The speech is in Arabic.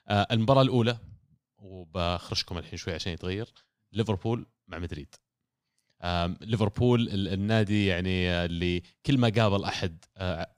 أه المباراه الاولى وبخرجكم الحين شوي عشان يتغير ليفربول مع مدريد ليفربول النادي يعني آه اللي كل ما قابل احد